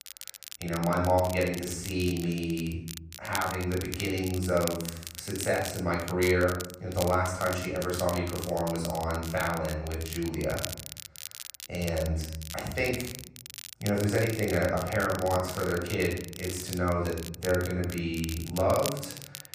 you know, my mom getting to see me having the beginnings of success in my career. You know, the last time she ever saw me perform was on Fallon with Julia. And I think, you know, if there's anything a, a parent wants for their kid, it's to know that they're gonna be loved